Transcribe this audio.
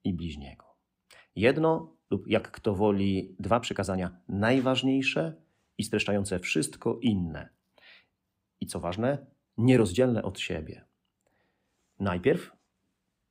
i bliźniego. Jedno lub, jak kto woli, dwa przykazania najważniejsze i streszczające wszystko inne. I co ważne, nierozdzielne od siebie. Najpierw